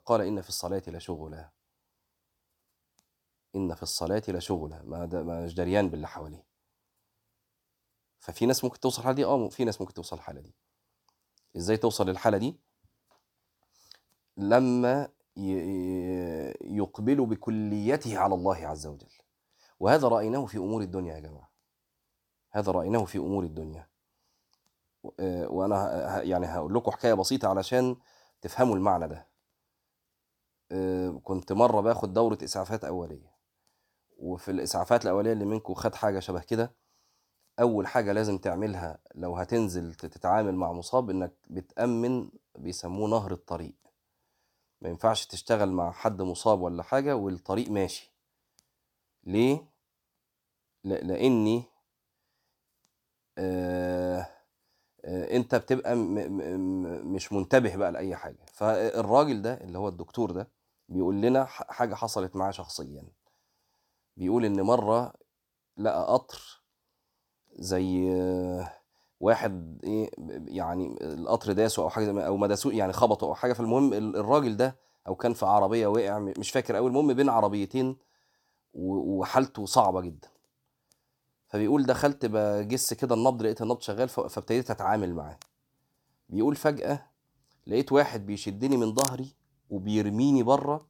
قال ان في الصلاه لا شغلة ان في الصلاه لا شغلة ما ده دريان باللي حواليه ففي ناس ممكن توصل للحاله دي اه في ناس ممكن توصل للحاله دي ازاي توصل للحاله دي لما يقبل بكليته على الله عز وجل وهذا رايناه في امور الدنيا يا جماعه هذا رايناه في امور الدنيا وانا يعني هقول لكم حكايه بسيطه علشان تفهموا المعنى ده كنت مره باخد دوره اسعافات اوليه وفي الاسعافات الاوليه اللي منكم خد حاجه شبه كده اول حاجه لازم تعملها لو هتنزل تتعامل مع مصاب انك بتامن بيسموه نهر الطريق ما ينفعش تشتغل مع حد مصاب ولا حاجه والطريق ماشي ليه لأ... لان آ... آ... انت بتبقى م... م... مش منتبه بقى لاي حاجه فالراجل ده اللي هو الدكتور ده بيقول لنا حاجه حصلت معاه شخصيا بيقول ان مره لقى قطر زي واحد ايه يعني القطر داسه او حاجه او ما يعني خبطه او حاجه فالمهم الراجل ده او كان في عربيه وقع مش فاكر او المهم بين عربيتين وحالته صعبه جدا فبيقول دخلت بجس كده النبض لقيت النبض شغال فابتديت اتعامل معاه بيقول فجاه لقيت واحد بيشدني من ظهري وبيرميني بره